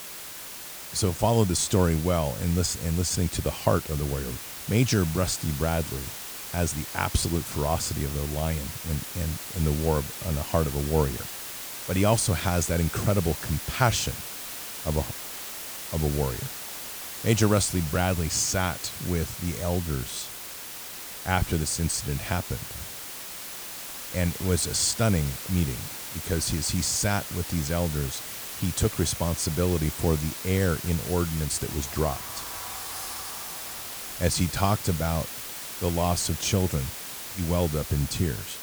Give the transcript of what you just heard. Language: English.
So follow the story well and listen and listening to the heart of the warrior. Major Rusty Bradley has the absolute ferocity of the lion in in, in the war of, on the heart of a warrior. But he also has that incredible compassion of a of a warrior. Major Rusty Bradley sat with the elders after this incident happened. And it was a stunning meeting because as he sat with these elders, he took responsibility for the air in ordinance that was dropped. As he talked about the loss of children, he welled up in tears.